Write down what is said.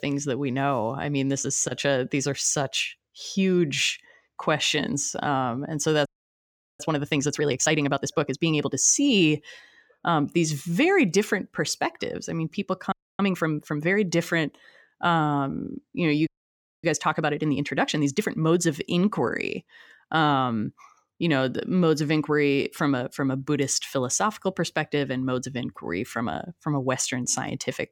that we know? I mean, this is such a these are such huge questions. Um, and so that's one of the things that's really exciting about this book is being able to see um these very different perspectives. I mean, people coming from from very different, um, you know you guys talk about it in the introduction these different modes of inquiry um, you know the modes of inquiry from a from a buddhist philosophical perspective and modes of inquiry from a from a western scientific